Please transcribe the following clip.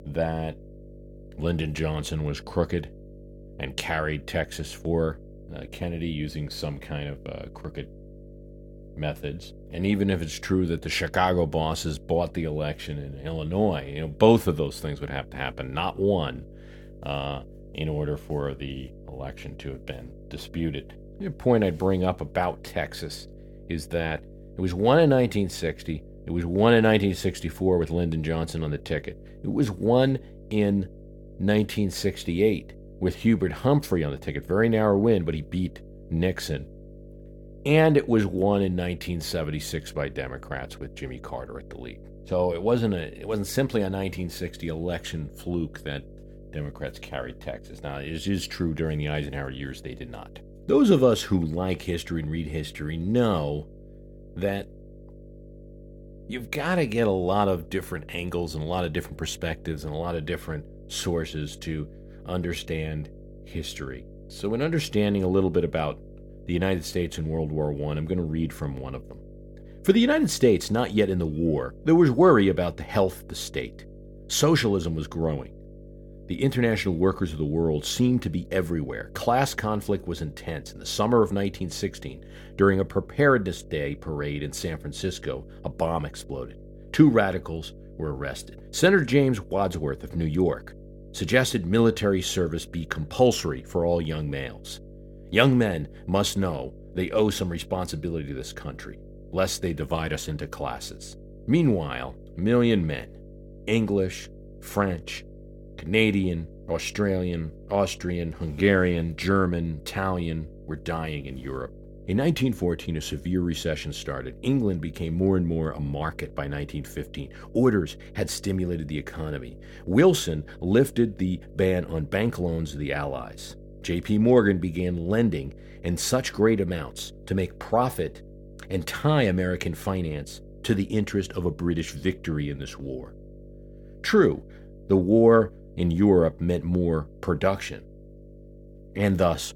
that Lyndon Johnson was crooked, and carried Texas for uh, Kennedy using some kind of uh, crooked methods. And even if it's true that the Chicago bosses bought the election in Illinois, you know, both of those things would have to happen, not one, uh, in order for the election to have been disputed. The point I'd bring up about Texas is that it was won in 1960, it was won in 1964 with Lyndon Johnson on the ticket, it was won in 1968 with Hubert Humphrey on the ticket very narrow win but he beat Nixon and it was won in 1976 by Democrats with Jimmy Carter at the lead so it wasn't a it wasn't simply a 1960 election fluke that democrats carried Texas now it is true during the Eisenhower years they did not those of us who like history and read history know that you've got to get a lot of different angles and a lot of different perspectives and a lot of different sources to Understand history. So in understanding a little bit about the United States in World War One, I'm going to read from one of them. For the United States not yet in the war, there was worry about the health of the state. Socialism was growing. The international workers of the world seemed to be everywhere. Class conflict was intense. In the summer of nineteen sixteen, during a preparedness day parade in San Francisco, a bomb exploded. Two radicals were arrested. Senator James Wadsworth of New York. Suggested military service be compulsory for all young males. Young men must know they owe some responsibility to this country, lest they divide us into classes. Meanwhile, a million men English, French, Canadian, Australian, Austrian, Hungarian, German, Italian were dying in Europe. In 1914, a severe recession started. England became more and more a market by 1915. Orders had stimulated the economy. Wilson lifted the ban on bank loans to the Allies. J.P. Morgan began lending in such great amounts to make profit and tie American finance to the interest of a British victory in this war. True, the war in Europe meant more production and thus